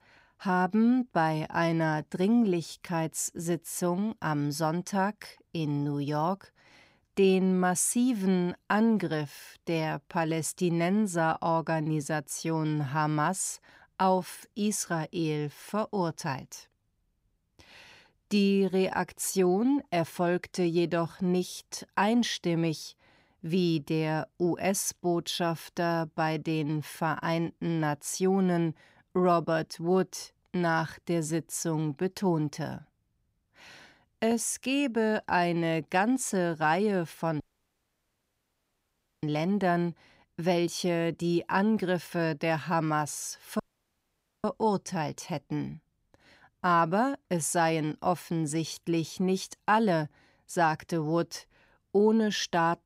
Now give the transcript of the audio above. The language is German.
haben bei einer Dringlichkeitssitzung am Sonntag in New York den massiven Angriff der Palästinenserorganisation Hamas auf Israel verurteilt. Die Reaktion erfolgte jedoch nicht einstimmig, wie der US Botschafter bei den Vereinten Nationen Robert Wood nach der Sitzung betonte. Es gebe eine ganze Reihe von Ländern, welche die Angriffe der Hamas verurteilt hätten. Aber es seien offensichtlich nicht alle, sagte Wood, ohne